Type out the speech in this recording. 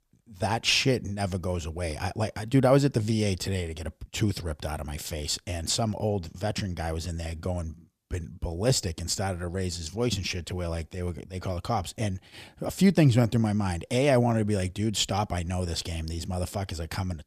that shit never goes away. I like, I, dude, I was at the VA today to get a tooth ripped out of my face, and some old veteran guy was in there going. Been ballistic and started to raise his voice and shit to where like they were they call the cops. And a few things went through my mind. A, I wanted to be like, dude, stop. I know this game. These motherfuckers are coming to